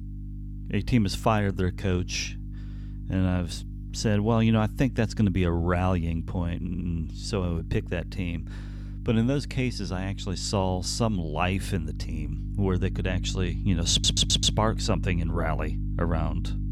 a team has fired their coach, and i've said, well, you know, i think that's going to be a rallying point, and so i would pick that team. but in those cases, i actually saw some life in the team, where they could actually, you know, spark something and rally around, you